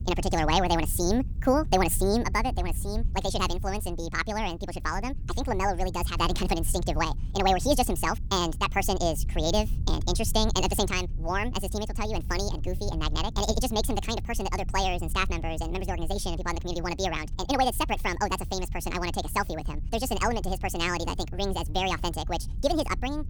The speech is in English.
in a particular way where they want to seem cool. They want to seem above it. They want to seem like they should have influence and be popular and people should follow them. I think LaMelo really does have that in kind of an instinctive way, in a way where he is just himself and that person is creative. And interesting, and at the same time, warm as his teammates will tell you, and funny and goofy and magnetic. And it, it just makes him the kind of person that other players and staff members and members of the organization and people out in the community want to be around. And in a way that's separate from, oh, that's a famous person. I want to take a selfie with him. There's just an element to his personality that I think rings as very authentic, which, given his upbringing,